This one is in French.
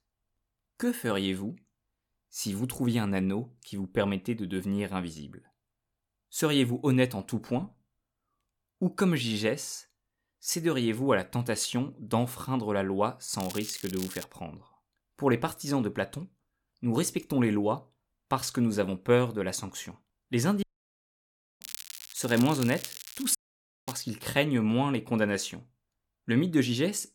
Que feriez-vous si vous trouviez un anneau qui vous permettait de devenir invisible Seriez-vous honnête en tout point ou comme Gigès, céderiez-vous à la tentation d'enfreindre la loi sans risque de vous faire prendre. Pour les partisans de Platon, nous respectons les lois parce que nous avons peur de la sanction. Les individus seraient moins honnêtes tout parce qu'ils craignent moins les condamnations. Le mythe de Gigès